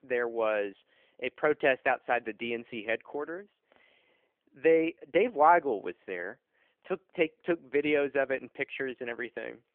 there was a protest outside the DNC headquarters. They Dave Weigel was there, took take took videos of it and pictures and everything.